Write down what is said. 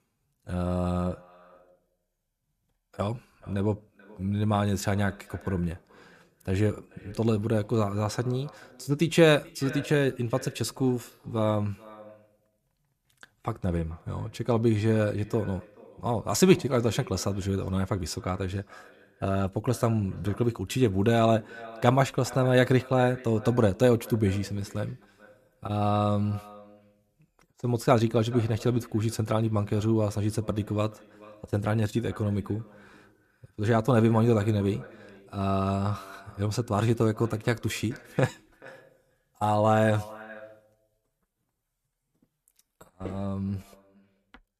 Uh, jo, nebo minimálně třeba nějak jako podobně. Takže tohle bude jako zásadní. Co se týče, co se týče inflace v Česku v, v fakt nevím. Jo. Čekal bych, že, že to, no, no, asi bych čekal, že to začne klesat, protože ona je fakt vysoká, takže uh, pokles tam, řekl bych, určitě bude, ale kam až klesneme, jak rychle, to, to bude, to je očtu běží, si myslím. Uh, jsem moc říkal, že bych nechtěl být v kůži centrálních bankéřů a snažit se predikovat a centrálně řídit ekonomiku, protože já to nevím, oni to taky neví. Já uh, jenom se tváří, že to jako tak nějak tuší. ale